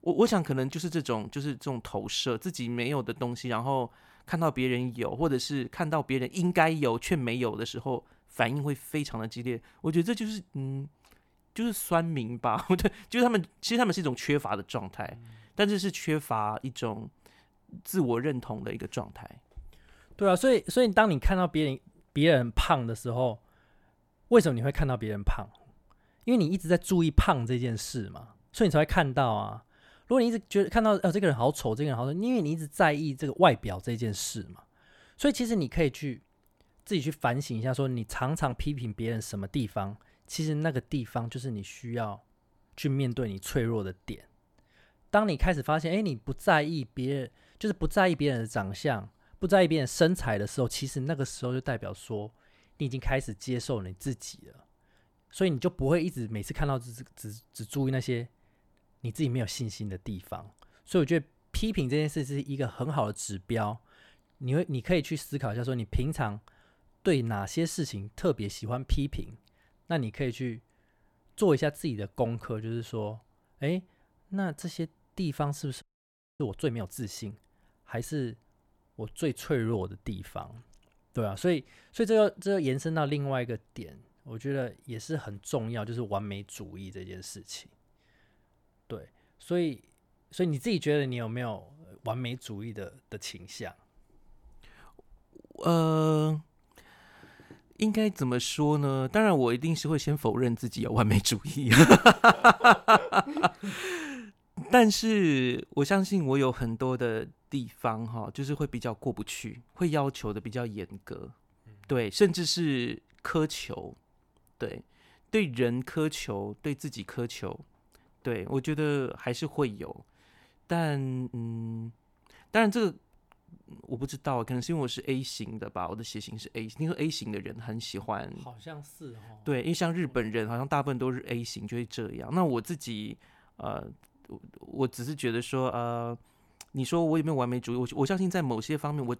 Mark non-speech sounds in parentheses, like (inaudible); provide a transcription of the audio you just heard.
我我想可能就是这种，就是这种投射自己没有的东西，然后看到别人有，或者是看到别人应该有却没有的时候，反应会非常的激烈。我觉得这就是嗯，就是酸民吧，得 (laughs) 就是他们其实他们是一种缺乏的状态，但这是,是缺乏一种自我认同的一个状态。对啊，所以所以当你看到别人别人胖的时候，为什么你会看到别人胖？因为你一直在注意胖这件事嘛，所以你才会看到啊。如果你一直觉得看到哦，这个人好丑，这个人好丑，因为你一直在意这个外表这件事嘛，所以其实你可以去自己去反省一下说，说你常常批评别人什么地方，其实那个地方就是你需要去面对你脆弱的点。当你开始发现，哎，你不在意别人，就是不在意别人的长相，不在意别人身材的时候，其实那个时候就代表说你已经开始接受你自己了。所以你就不会一直每次看到只只只注意那些你自己没有信心的地方。所以我觉得批评这件事是一个很好的指标。你会，你可以去思考一下，说你平常对哪些事情特别喜欢批评？那你可以去做一下自己的功课，就是说，哎、欸，那这些地方是不是我最没有自信，还是我最脆弱的地方？对啊，所以，所以这要这要延伸到另外一个点。我觉得也是很重要，就是完美主义这件事情。对，所以，所以你自己觉得你有没有完美主义的的倾向？呃，应该怎么说呢？当然，我一定是会先否认自己有完美主义，(笑)(笑)(笑)(笑)但是我相信我有很多的地方哈，就是会比较过不去，会要求的比较严格、嗯，对，甚至是苛求。对，对人苛求，对自己苛求，对我觉得还是会有，但嗯，当然这个我不知道，可能是因为我是 A 型的吧，我的血型是 A 型。你说 A 型的人很喜欢，好像是哦，对，因为像日本人好像大部分都是 A 型，就会这样。那我自己，呃，我我只是觉得说，呃，你说我有没有完美主义？我我相信在某些方面，我